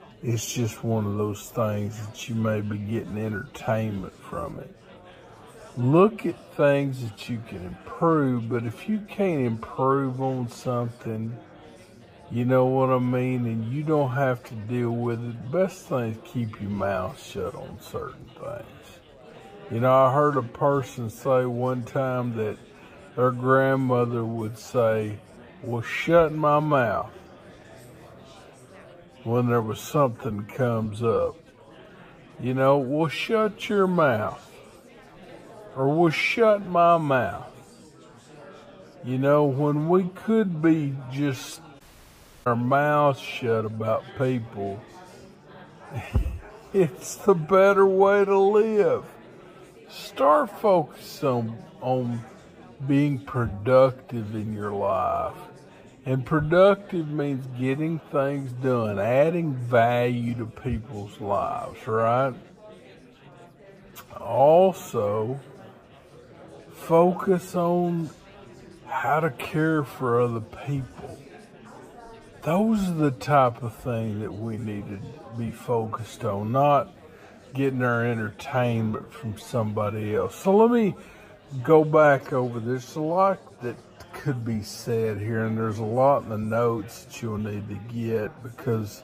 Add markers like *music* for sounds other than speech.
It's just one of those things that you may be getting entertainment from it. Look at things that you can improve, but if you can't improve on something, you know what I mean? And you don't have to deal with it. The best thing is keep your mouth shut on certain things. You know, I heard a person say one time that their grandmother would say, well, shut my mouth when there was something comes up you know we'll shut your mouth or we'll shut my mouth you know when we could be just our mouths shut about people *laughs* it's the better way to live start focusing on, on being productive in your life and productive means getting things done adding value to people's lives right also focus on how to care for other people those are the type of thing that we needed to be focused on not Getting our entertainment from somebody else. So let me go back over. There's a lot that could be said here, and there's a lot in the notes that you'll need to get because